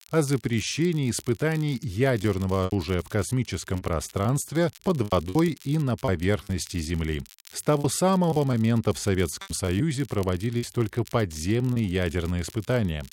о запрещении испытаний ядерного оружия в космическом пространстве под водой и на поверхности Земли. С того самого момента в Советском Союзе проводились только подземные ядерные испытания.